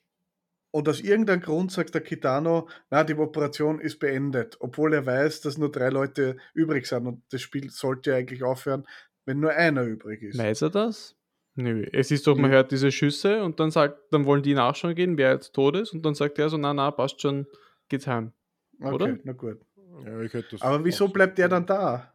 Und aus irgendeinem Grund sagt der Kitano, na, die Operation ist beendet. Obwohl er weiß, dass nur drei Leute übrig sind. Und das Spiel sollte eigentlich aufhören, wenn nur einer übrig ist. Weiß er das? Nö. Es ist doch, man hört diese Schüsse und dann sagt, dann wollen die nachschauen gehen, wer jetzt tot ist. Und dann sagt er so, na, na, passt schon, geht's heim. Oder? Okay, na gut. Ja, ich hätte das Aber wieso bleibt so er dann da? da?